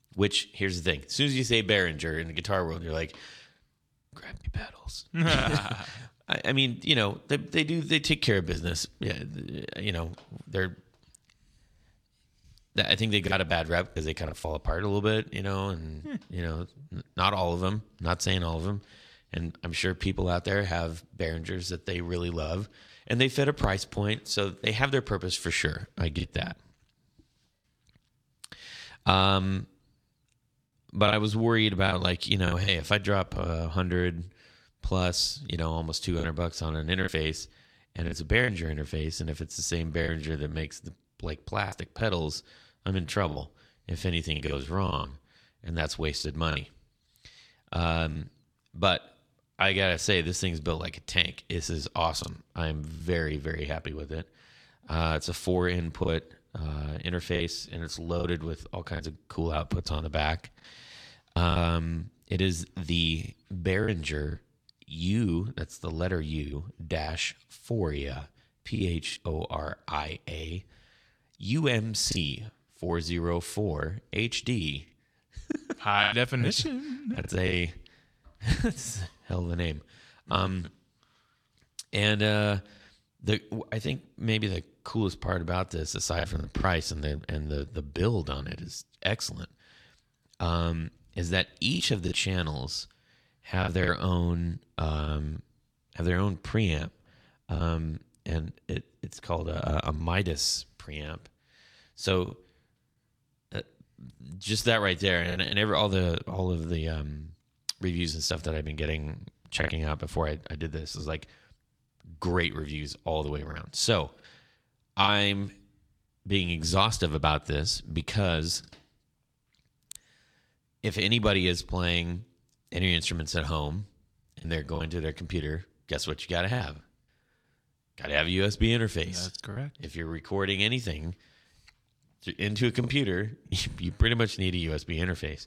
which here's the thing as soon as you say Behringer in the guitar world, you're like, crappy pedals. I, I mean, you know, they, they do, they take care of business. Yeah. You know, they're, I think they got a bad rep because they kind of fall apart a little bit, you know, and, you know, not all of them, not saying all of them. And I'm sure people out there have Behringer's that they really love. And they fit a price point. So they have their purpose for sure. I get that. Um, but I was worried about, like, you know, hey, if I drop a 100 plus, you know, almost 200 bucks on an interface and it's a Behringer interface. And if it's the same Behringer that makes the like plastic pedals, I'm in trouble if anything goes wrong. And that's wasted money. Um, but. I gotta say this thing's built like a tank. This is awesome. I'm very very happy with it. Uh, it's a four input uh, interface, and it's loaded with all kinds of cool outputs on the back. Um, it is the Behringer U. That's the letter U dash Foria, Phoria P H O R I A U M C four zero four H D high definition. That's a that's Hell of a name, um, and uh, the I think maybe the coolest part about this, aside from the price and the and the, the build on it is excellent, um, is that each of the channels have their own um, have their own preamp, um, and it, it's called a, a Midas preamp. So, uh, just that right there, and and every, all the all of the. Um, reviews and stuff that I've been getting checking out before I, I did this is like great reviews all the way around. So I'm being exhaustive about this because if anybody is playing any instruments at home and they're going to their computer, guess what you got to have? Got to have a USB interface. That's correct. If you're recording anything into a computer, you pretty much need a USB